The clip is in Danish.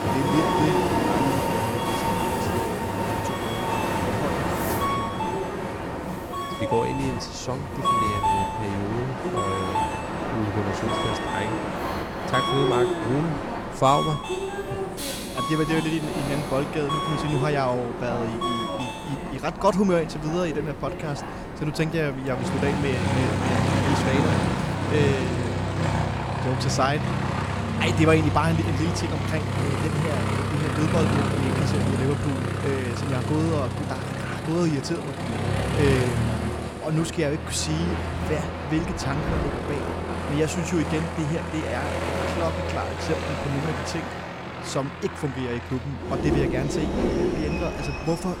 det er lidt det United-hold, jeg forventer at se de næste øh, to måneder. Et, et hold, der kommer til at kæmpe. Så vi går ind i en sæsondefinerende periode for øh, Ole Gunnar Solskjærs drenge. Tak for det, Mark. Rune, farve mig. ja, det, var, det var lidt i, i, en anden boldgade. Nu kan man sige, nu har jeg jo været i, i, i, i ret godt humør indtil videre i den her podcast. Så nu tænker jeg, at jeg vil slutte af med, med, med en, en lille svater. øh, jokes aside. Ej, det var egentlig bare en lille ting omkring øh, den her, det her dødboldmål, vi indkasserer mod Liverpool, øh, som jeg har gået og der har, der har gået og irriteret mig. Øh, og nu skal jeg jo ikke kunne sige hvad, hvilke tanker der ligger bag, men jeg synes jo igen, det her det er et klokkeklart eksempel på nogle af de ting, som ikke fungerer i klubben, og det vil jeg gerne se øh, blive ændret. Altså hvorfor